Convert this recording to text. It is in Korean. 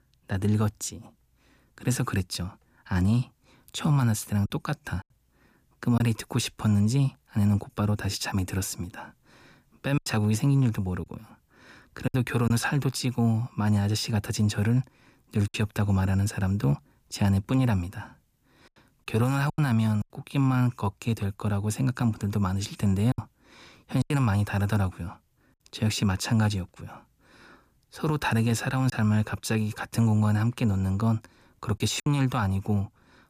나 늙었지. 그래서 그랬죠. 아니, 처음 만났을 때랑 똑같아. 그 말이 듣고 싶었는지 아내는 곧바로 다시 잠이 들었습니다. 뺨에 자국이 생긴 일도 모르고요. 그래도 결혼 후 살도 찌고 많이 아저씨 같아진 저를 늘 귀엽다고 말하는 사람도 제 안에 뿐이랍니다 결혼을 하고 나면 꽃길만 걷게 될 거라고 생각한 분들도 많으실 텐데요. 현실은 많이 다르더라고요. 저 역시 마찬가지였고요. 서로 다르게 살아온 삶을 갑자기 같은 공간에 함께 놓는 건 그렇게 쉬운 일도 아니고